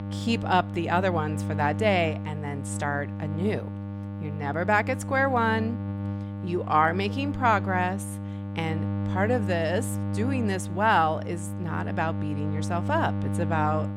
keep up the other ones for that day and then start anew. You're never back at square one. You are making progress. And part of this, doing this well, is not about beating yourself up. It's about,